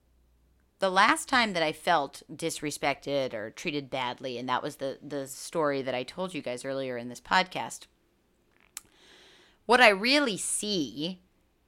the last time that I felt disrespected or treated badly, and that was the, the story that I told you guys earlier in this podcast. What I really see